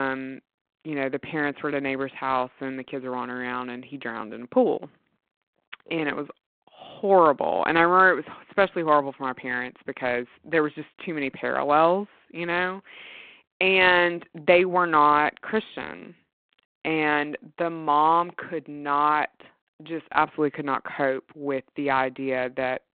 you know, the parents were at a neighbor's house, and the kids were running around, and he drowned in a pool, and it was horrible and I remember it was especially horrible for my parents because there was just too many parallels you know and they were not Christian and the mom could not just absolutely could not cope with the idea that